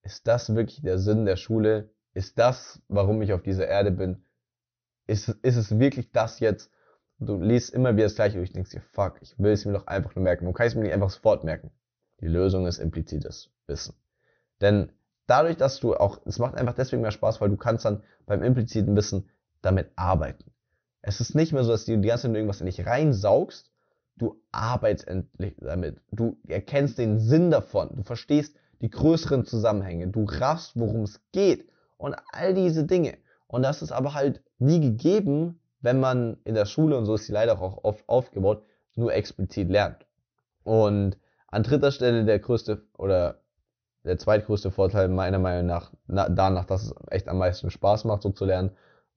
ist das wirklich der Sinn der Schule? Ist das, warum ich auf dieser Erde bin? Ist, ist es wirklich das jetzt? Und du liest immer wieder das Gleiche durch, und denkst dir, fuck, ich will es mir doch einfach nur merken. Du kannst es mir nicht einfach sofort merken. Die Lösung ist implizites Wissen. Denn dadurch, dass du auch, es macht einfach deswegen mehr Spaß, weil du kannst dann beim impliziten Wissen damit arbeiten. Es ist nicht mehr so, dass du die ganze Zeit irgendwas nicht reinsaugst. Du arbeitest endlich damit. Du erkennst den Sinn davon. Du verstehst die größeren Zusammenhänge. Du raffst, worum es geht und all diese Dinge. Und das ist aber halt nie gegeben, wenn man in der Schule, und so ist sie leider auch oft aufgebaut, nur explizit lernt. Und an dritter Stelle, der größte oder der zweitgrößte Vorteil meiner Meinung nach, na, danach, dass es echt am meisten Spaß macht, so zu lernen,